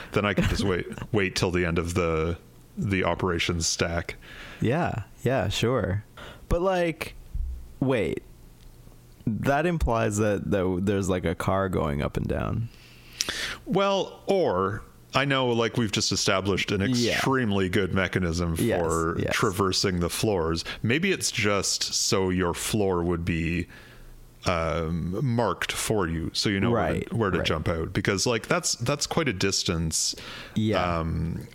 then i can just wait wait till the end of the the operations stack yeah yeah sure but like wait that implies that that there's like a car going up and down well or I know, like we've just established an extremely yeah. good mechanism for yes, yes. traversing the floors. Maybe it's just so your floor would be um, marked for you, so you know right. where to, where to right. jump out. Because like that's that's quite a distance, yeah, um,